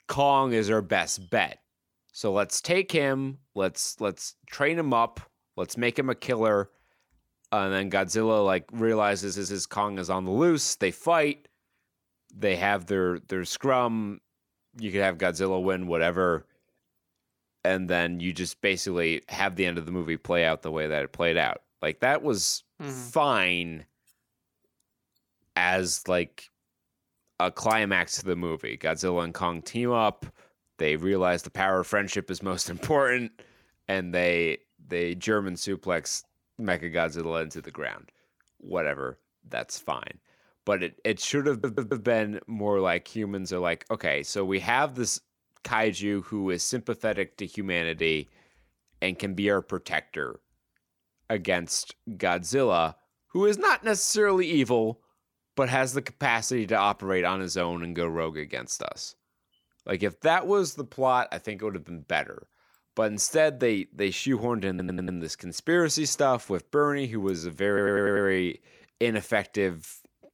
Kong is our best bet. So let's take him, let's let's train him up, let's make him a killer and then Godzilla like realizes Kong is on the loose they fight they have their their scrum you could have Godzilla win whatever and then you just basically have the end of the movie play out the way that it played out like that was mm-hmm. fine as like a climax to the movie Godzilla and Kong team up they realize the power of friendship is most important and they they german suplex Mecha into the ground, whatever that's fine, but it, it should have been more like humans are like, Okay, so we have this kaiju who is sympathetic to humanity and can be our protector against Godzilla, who is not necessarily evil but has the capacity to operate on his own and go rogue against us. Like, if that was the plot, I think it would have been better. But instead, they they shoehorned in this conspiracy stuff with Bernie, who was a very ineffective